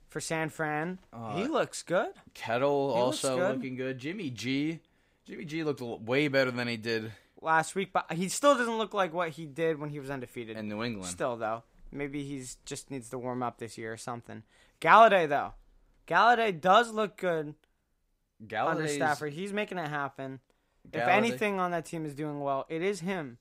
for San Fran. Uh, he looks good. Kettle looks also good. looking good. Jimmy G. Jimmy G looked way better than he did last week. But he still doesn't look like what he did when he was undefeated. In New England. Still, though. Maybe he just needs to warm up this year or something. Galladay, though. Galladay does look good. Galladay staffer. He's making it happen. Gallaudet. If anything on that team is doing well, it is him.